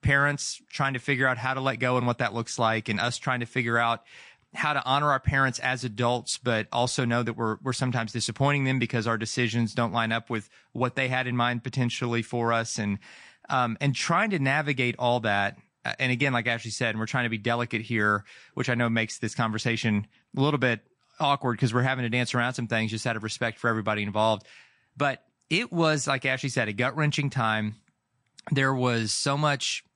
parents trying to figure out how to let go and what that looks like and us trying to figure out how to honor our parents as adults but also know that we're, we're sometimes disappointing them because our decisions don't line up with what they had in mind potentially for us and um, and trying to navigate all that, and again, like Ashley said, and we're trying to be delicate here, which I know makes this conversation a little bit awkward because we're having to dance around some things just out of respect for everybody involved. But it was, like Ashley said, a gut wrenching time. There was so much